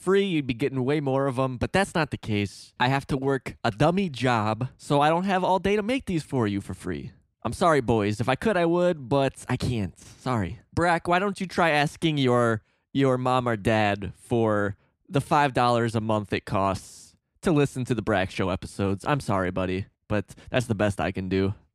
you'd be getting way more of them but that's not the case i have to work a dummy job so i don't have all day to make these for you for free i'm sorry boys if i could i would but i can't sorry brack why don't you try asking your your mom or dad for the 5 dollars a month it costs to listen to the brack show episodes i'm sorry buddy but that's the best i can do